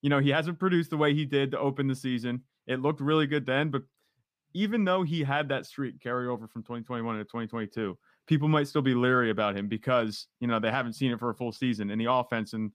you know, he hasn't produced the way he did to open the season. It looked really good then, but even though he had that streak carryover from 2021 to 2022, people might still be leery about him because, you know, they haven't seen it for a full season. And the offense in